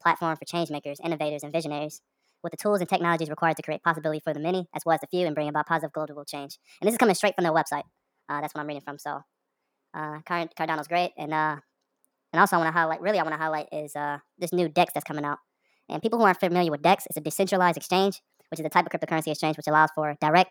for change makers, innovators, and visionaries, with the tools and technologies required to create possibility for the many as well as the few and bring about positive global change. And this is coming straight from their website. Uh, that's what I'm reading from. So, uh, current Card- Cardano's great, and uh, and also I want to highlight. Really, I want to highlight is uh, this new Dex that's coming out. And people who aren't familiar with Dex, it's a decentralized exchange, which is a type of cryptocurrency exchange which allows for direct